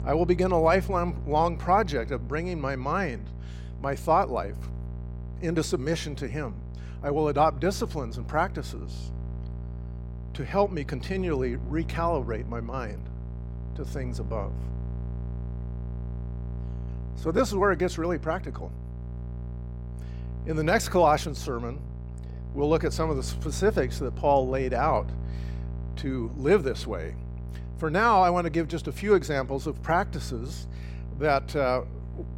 I will begin a lifelong project of bringing my mind, my thought life, into submission to him. I will adopt disciplines and practices to help me continually recalibrate my mind to things above. So, this is where it gets really practical. In the next Colossians sermon, we'll look at some of the specifics that Paul laid out to live this way. For now, I want to give just a few examples of practices that. Uh,